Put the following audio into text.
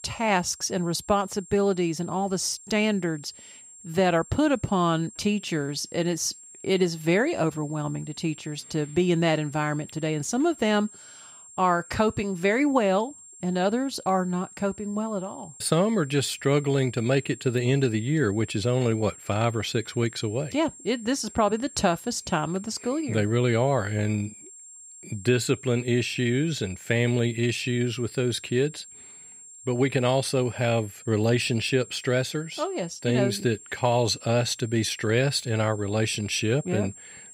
tasks and responsibilities and all the standards that are put upon teachers and it's it is very overwhelming to teachers to be in that environment today and some of them are coping very well and others are not coping well at all. Some are just struggling to make it to the end of the year, which is only what, five or six weeks away? Yeah, it, this is probably the toughest time of the school year. They really are. And discipline issues and family issues with those kids. But we can also have relationship stressors. Oh yes, things you know, that cause us to be stressed in our relationship, yeah. and